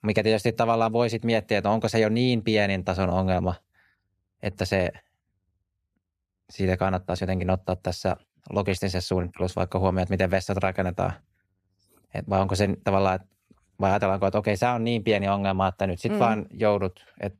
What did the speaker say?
mikä tietysti tavallaan voisit miettiä, että onko se jo niin pienin tason ongelma, että se siitä kannattaisi jotenkin ottaa tässä logistisessa suunnittelussa vaikka huomioon, että miten vessat rakennetaan, vai, onko se tavallaan, että vai ajatellaanko, että okei, okay, se on niin pieni ongelma, että nyt sitten mm. vaan joudut, että